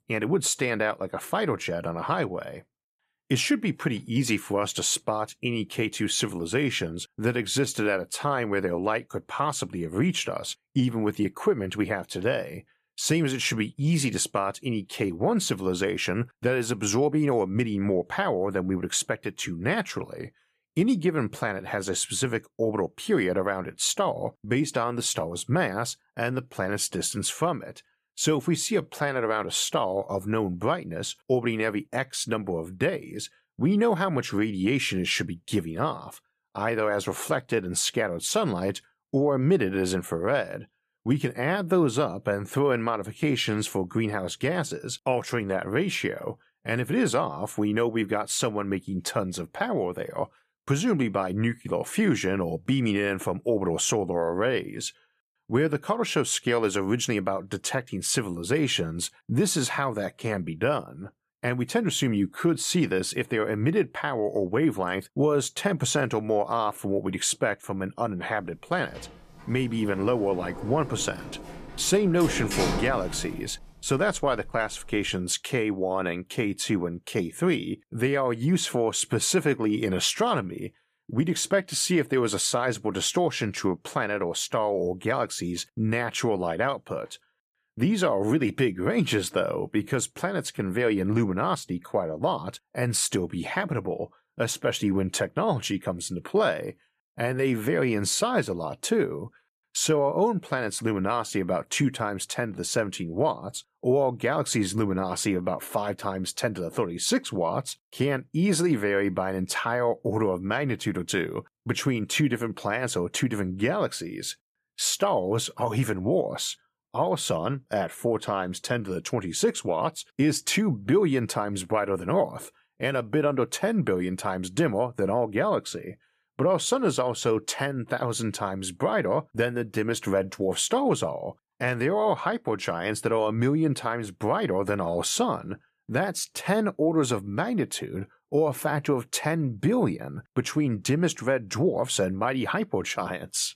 and it would stand out like a fighter jet on a highway. It should be pretty easy for us to spot any K2 civilizations that existed at a time where their light could possibly have reached us, even with the equipment we have today. Same as it should be easy to spot any K1 civilization that is absorbing or emitting more power than we would expect it to naturally. Any given planet has a specific orbital period around its star based on the star's mass and the planet's distance from it. So, if we see a planet around a star of known brightness orbiting every X number of days, we know how much radiation it should be giving off, either as reflected and scattered sunlight or emitted as infrared. We can add those up and throw in modifications for greenhouse gases, altering that ratio, and if it is off, we know we've got someone making tons of power there, presumably by nuclear fusion or beaming in from orbital solar arrays. Where the Kardashov scale is originally about detecting civilizations, this is how that can be done. And we tend to assume you could see this if their emitted power or wavelength was 10% or more off from what we'd expect from an uninhabited planet. Maybe even lower, like 1%. Same notion for galaxies. So that's why the classifications K1 and K2 and K3, they are useful specifically in astronomy, We'd expect to see if there was a sizable distortion to a planet or star or galaxy's natural light output. These are really big ranges, though, because planets can vary in luminosity quite a lot and still be habitable, especially when technology comes into play. And they vary in size a lot, too. So, our own planet's luminosity about 2 times 10 to the 17 watts, or our galaxy's luminosity about 5 times 10 to the 36 watts, can easily vary by an entire order of magnitude or two between two different planets or two different galaxies. Stars are even worse. Our Sun, at 4 times 10 to the 26 watts, is 2 billion times brighter than Earth, and a bit under 10 billion times dimmer than our galaxy. But our sun is also 10,000 times brighter than the dimmest red dwarf stars are, and there are hypergiants that are a million times brighter than our sun. That's 10 orders of magnitude, or a factor of 10 billion, between dimmest red dwarfs and mighty hypergiants.